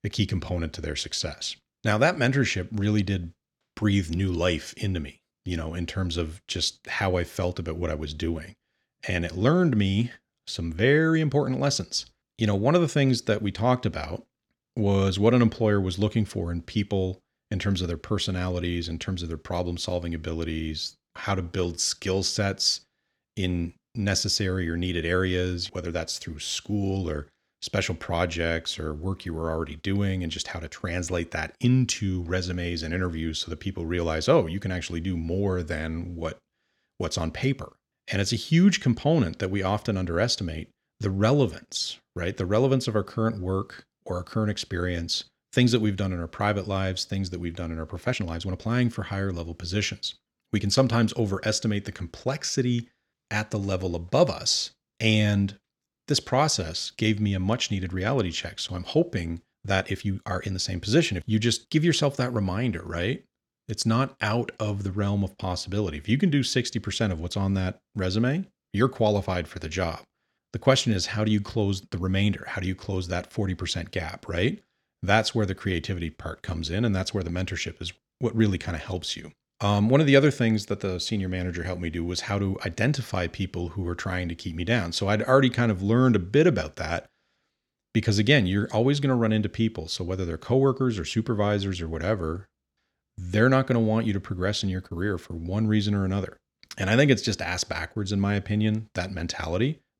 a key component to their success. Now, that mentorship really did breathe new life into me, you know, in terms of just how I felt about what I was doing. And it learned me some very important lessons. You know, one of the things that we talked about was what an employer was looking for in people in terms of their personalities in terms of their problem solving abilities how to build skill sets in necessary or needed areas whether that's through school or special projects or work you were already doing and just how to translate that into resumes and interviews so that people realize oh you can actually do more than what what's on paper and it's a huge component that we often underestimate the relevance right the relevance of our current work or, our current experience, things that we've done in our private lives, things that we've done in our professional lives when applying for higher level positions. We can sometimes overestimate the complexity at the level above us. And this process gave me a much needed reality check. So, I'm hoping that if you are in the same position, if you just give yourself that reminder, right? It's not out of the realm of possibility. If you can do 60% of what's on that resume, you're qualified for the job. The question is, how do you close the remainder? How do you close that forty percent gap? Right. That's where the creativity part comes in, and that's where the mentorship is what really kind of helps you. Um, one of the other things that the senior manager helped me do was how to identify people who are trying to keep me down. So I'd already kind of learned a bit about that, because again, you're always going to run into people. So whether they're coworkers or supervisors or whatever, they're not going to want you to progress in your career for one reason or another. And I think it's just ask backwards, in my opinion, that mentality.